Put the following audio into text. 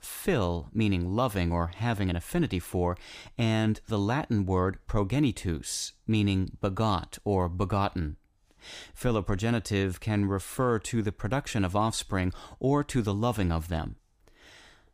phil, meaning loving or having an affinity for, and the Latin word progenitus, meaning begot or begotten. Philoprogenitive can refer to the production of offspring or to the loving of them.